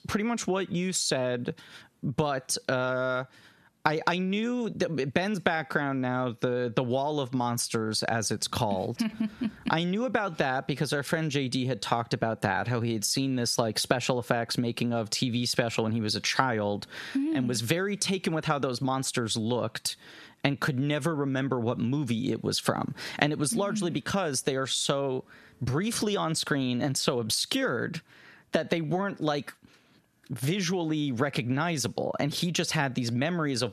pretty much what you said, but uh I I knew that Ben's background now, the the wall of monsters as it's called. I knew about that because our friend JD had talked about that, how he had seen this like special effects making of TV special when he was a child mm. and was very taken with how those monsters looked and could never remember what movie it was from. And it was mm. largely because they are so briefly on screen and so obscured that they weren't like visually recognizable and he just had these memories